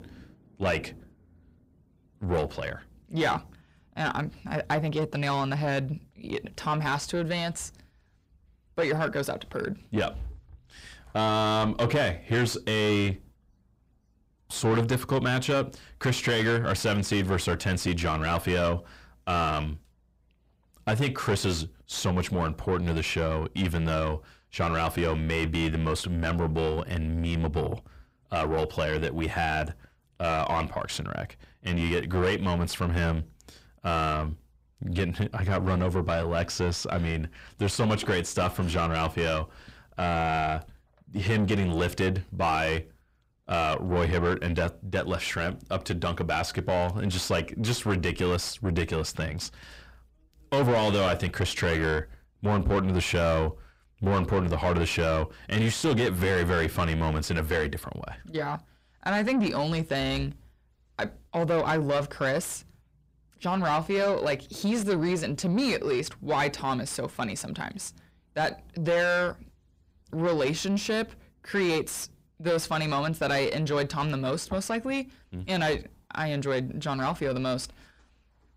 like role player. Yeah. And i I think you hit the nail on the head, Tom has to advance. But your heart goes out to Perd. Yep. Um, okay. Here's a sort of difficult matchup Chris Traeger, our seven seed versus our 10 seed, John Ralphio. Um, I think Chris is so much more important to the show, even though John Ralphio may be the most memorable and memeable uh, role player that we had uh, on Parks and Rec. And you get great moments from him. Um, Getting I got run over by Alexis. I mean, there's so much great stuff from John Ralphio. Uh, him getting lifted by uh, Roy Hibbert and Death Det Left Shrimp up to dunk a basketball and just like just ridiculous, ridiculous things. Overall though, I think Chris Traeger more important to the show, more important to the heart of the show, and you still get very, very funny moments in a very different way. Yeah. And I think the only thing I although I love Chris John Ralphio, like, he's the reason, to me at least, why Tom is so funny sometimes. That their relationship creates those funny moments that I enjoyed Tom the most, most likely. Mm-hmm. And I, I enjoyed John Ralphio the most.